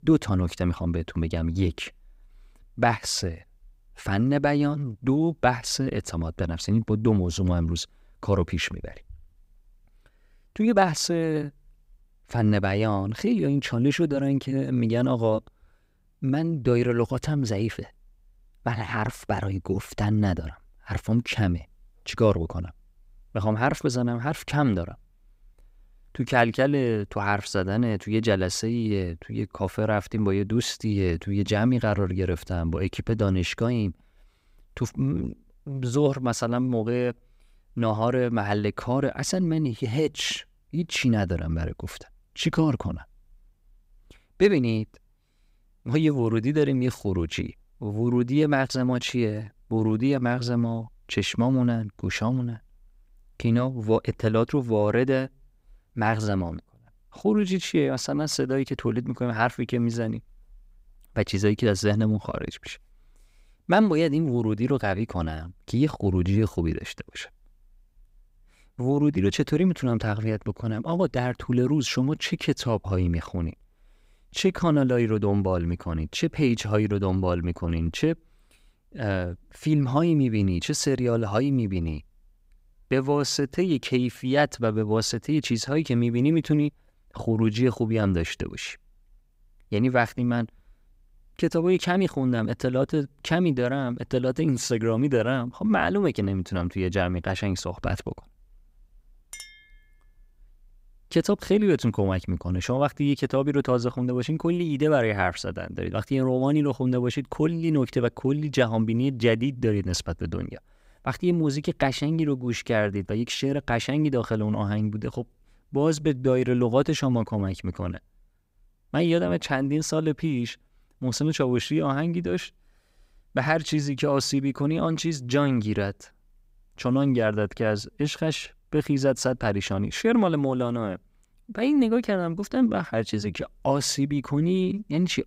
دو تا نکته میخوام بهتون بگم یک بحث فن بیان دو بحث اعتماد به نفس با دو موضوع ما امروز کارو پیش میبریم توی بحث فن بیان خیلی ها این چالش رو دارن که میگن آقا من دایر لغاتم ضعیفه من حرف برای گفتن ندارم حرفم کمه چیکار بکنم میخوام حرف بزنم حرف کم دارم تو کلکل تو حرف زدن تو یه جلسه ایه تو یه کافه رفتیم با یه دوستیه تو یه جمعی قرار گرفتم با اکیپ دانشگاهیم تو ظهر مثلا موقع ناهار محل کار اصلا من هیچ هیچی ندارم برای گفتن چیکار کنم ببینید ما یه ورودی داریم یه خروجی ورودی مغز ما چیه؟ ورودی مغز ما چشما مونن گوشا که اینا و اطلاعات رو وارد مغز ما میکنن خروجی چیه؟ اصلا صدایی که تولید میکنیم حرفی که میزنیم و چیزایی که از ذهنمون خارج میشه من باید این ورودی رو قوی کنم که یه خروجی خوبی داشته باشه ورودی رو چطوری میتونم تقویت بکنم؟ آقا در طول روز شما چه کتاب هایی میخونی؟ چه کانالایی رو دنبال میکنید چه پیج هایی رو دنبال میکنید چه فیلم هایی میبینی چه سریال هایی میبینی به واسطه کیفیت و به واسطه چیزهایی که میبینی میتونی خروجی خوبی هم داشته باشی یعنی وقتی من کتاب های کمی خوندم اطلاعات کمی دارم اطلاعات اینستاگرامی دارم خب معلومه که نمیتونم توی جمعی قشنگ صحبت بکنم کتاب خیلی بهتون کمک میکنه شما وقتی یه کتابی رو تازه خونده باشین کلی ایده برای حرف زدن دارید وقتی یه رمانی رو خونده باشید کلی نکته و کلی جهانبینی جدید دارید نسبت به دنیا وقتی یه موزیک قشنگی رو گوش کردید و یک شعر قشنگی داخل اون آهنگ بوده خب باز به دایر لغات شما کمک میکنه من یادم چندین سال پیش محسن و چاوشری آهنگی داشت به هر چیزی که آسیبی کنی آن چیز جان گیرد چنان گردد که از عشقش به خیزت صد پریشانی شعر مال مولاناه و این نگاه کردم گفتم با هر چیزی که آسیبی کنی یعنی چی